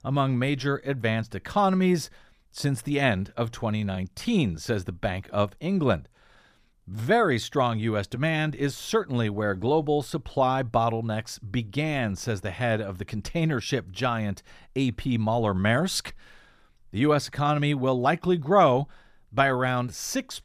among major advanced economies since the end of 2019, says the Bank of England. Very strong U.S. demand is certainly where global supply bottlenecks began, says the head of the container ship giant AP Maersk. The U.S. economy will likely grow by around six